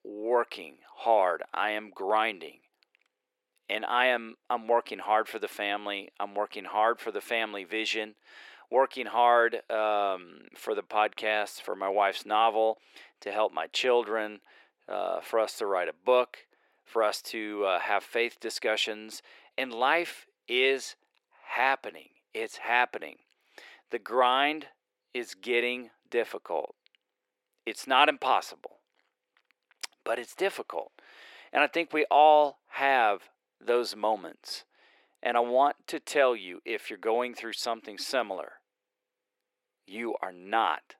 working hard i am grinding and i am i'm working hard for the family i'm working hard for the family vision Working hard um, for the podcast, for my wife's novel, to help my children, uh, for us to write a book, for us to uh, have faith discussions. And life is happening. It's happening. The grind is getting difficult. It's not impossible, but it's difficult. And I think we all have those moments. And I want to tell you if you're going through something similar, you are not